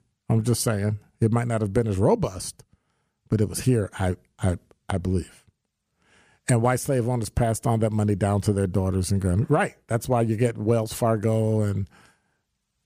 I'm just saying. It might not have been as robust, but it was here, I, I, I believe. And white slave owners passed on that money down to their daughters, and going right. That's why you get Wells Fargo, and